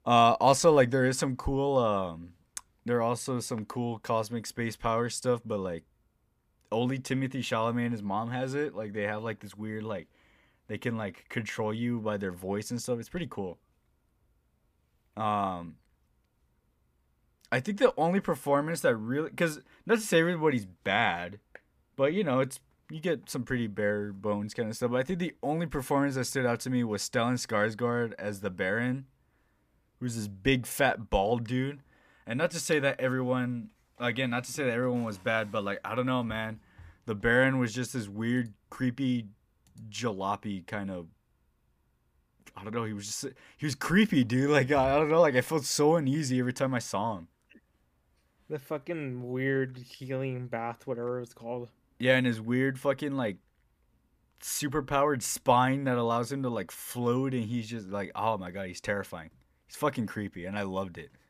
Uh, also, like there is some cool, um, there are also some cool cosmic space power stuff, but like only Timothy Chalamet, and his mom has it. Like they have like this weird, like they can like control you by their voice and stuff. It's pretty cool. Um, I think the only performance that really, cause not to say everybody's bad, but you know it's you get some pretty bare bones kind of stuff. But I think the only performance that stood out to me was Stellan Skarsgård as the Baron. Who's this big, fat, bald dude? And not to say that everyone, again, not to say that everyone was bad, but like, I don't know, man. The Baron was just this weird, creepy, jalopy kind of. I don't know. He was just, he was creepy, dude. Like, I don't know. Like, I felt so uneasy every time I saw him. The fucking weird healing bath, whatever it was called. Yeah, and his weird fucking, like, super powered spine that allows him to, like, float. And he's just like, oh my God, he's terrifying. It's fucking creepy, and I loved it.